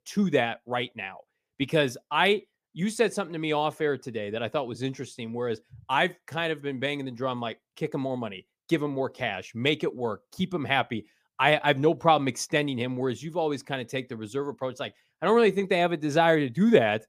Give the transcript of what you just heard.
to that right now because I. You said something to me off air today that I thought was interesting. Whereas I've kind of been banging the drum, like kick him more money, give him more cash, make it work, keep him happy. I, I have no problem extending him. Whereas you've always kind of take the reserve approach. Like I don't really think they have a desire to do that.